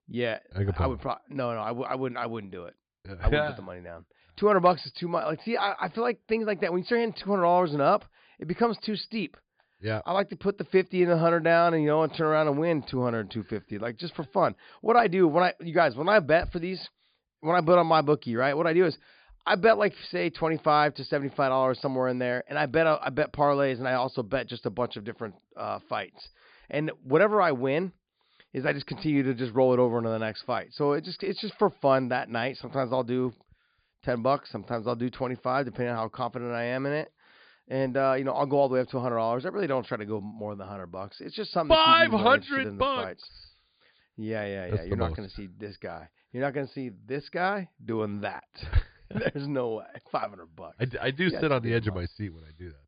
yeah, I would probably no, no. I would, I wouldn't, I wouldn't do it. I would not put the money down. Two hundred bucks is too much. Like, see, I, I feel like things like that. When you start hitting two hundred dollars and up, it becomes too steep. Yeah, I like to put the fifty and the hundred down, and you know, and turn around and win 200 and 250, like just for fun. What I do when I, you guys, when I bet for these, when I bet on my bookie, right? What I do is I bet like say twenty five to seventy five dollars somewhere in there, and I bet, I bet parlays, and I also bet just a bunch of different uh fights, and whatever I win is I just continue to just roll it over into the next fight. So it just it's just for fun that night. Sometimes I'll do 10 bucks, sometimes I'll do 25 depending on how confident I am in it. And uh, you know, I'll go all the way up to $100. I really don't try to go more than 100 bucks. It's just something 500 to me in the bucks. Fights. Yeah, yeah, yeah. That's You're not going to see this guy. You're not going to see this guy doing that. There's no way. 500 bucks. I, I do yeah, sit on the edge bucks. of my seat when I do that.